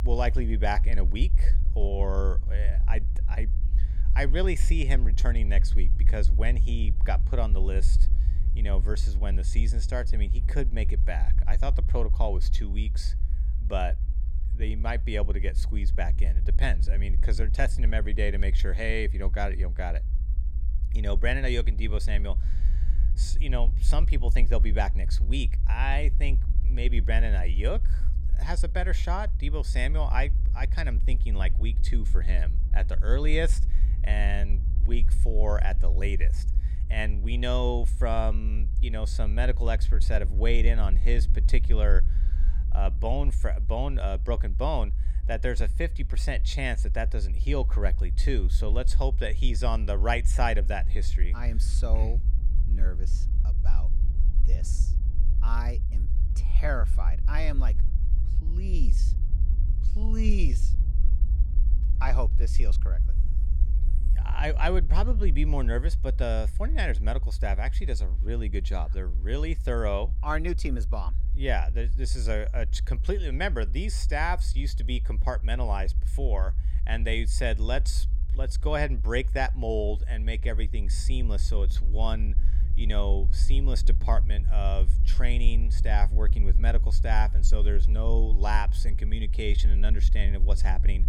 will likely be back in a week or i i, I really see him returning next week because when he got put on the list you know, versus when the season starts. I mean, he could make it back. I thought the protocol was two weeks, but they might be able to get squeezed back in. It depends. I mean, because they're testing him every day to make sure hey, if you don't got it, you don't got it. You know, Brandon Ayuk and Debo Samuel, you know, some people think they'll be back next week. I think maybe Brandon Ayuk has a better shot. Debo Samuel, I, I kind of am thinking like week two for him at the earliest and week four at the latest and we know from you know some medical experts that have weighed in on his particular uh, bone fra- bone uh, broken bone that there's a 50% chance that that doesn't heal correctly too so let's hope that he's on the right side of that history i am so mm. nervous about this i am terrified i am like please please i hope this heals correctly I, I would probably be more nervous, but the 49ers medical staff actually does a really good job. They're really thorough. Our new team is bomb. Yeah, this is a, a completely remember. These staffs used to be compartmentalized before, and they said, let's let's go ahead and break that mold and make everything seamless. So it's one, you know seamless department of training staff working with medical staff. and so there's no lapse in communication and understanding of what's happening